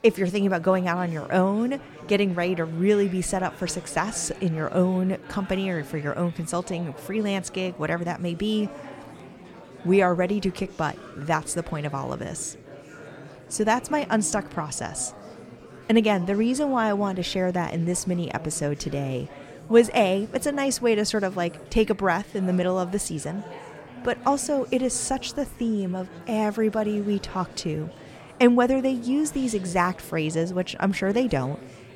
If you're thinking about going out on your own, getting ready to really be set up for success in your own company or for your own consulting, freelance gig, whatever that may be, we are ready to kick butt. That's the point of all of this. So that's my unstuck process. And again, the reason why I wanted to share that in this mini episode today was a it's a nice way to sort of like take a breath in the middle of the season but also it is such the theme of everybody we talk to and whether they use these exact phrases which i'm sure they don't